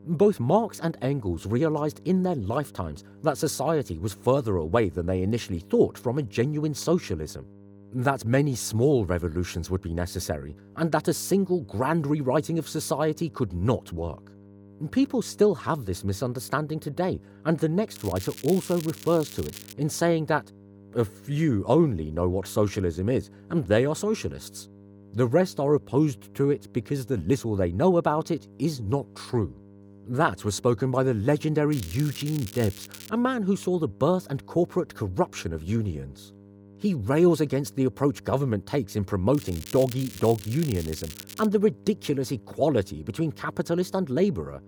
Both Marx and Engels realized in their lifetimes that society was further away than they initially thought from a genuine socialism, that many small revolutions would be necessary, and that a single grand rewriting of society could not work. People still have this misunderstanding today, and the next writer also refers to it in saying that a few only know what socialism is, and they are socialists. The rest are opposed to it because the little they know about it is not true. That was spoken by the legendary Eugene Debs, a man who saw the birth and corporate corruption of unions. He rails against the approach government takes in promoting dog eat dog unionism and the ridiculous equality between capitalist and labourer.